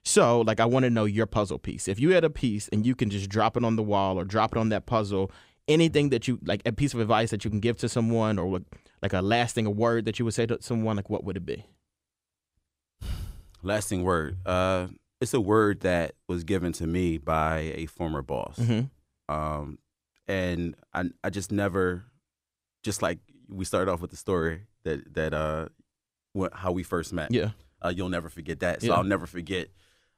So like I want to know your puzzle piece. If you had a piece and you can just drop it on the wall or drop it on that puzzle, anything that you, like a piece of advice that you can give to someone or like a lasting a word that you would say to someone, like what would it be? Lasting word, Uh it's a word that was given to me by a former boss, mm-hmm. um, and I I just never, just like we started off with the story that that uh, how we first met. Yeah, uh, you'll never forget that. Yeah. So I'll never forget,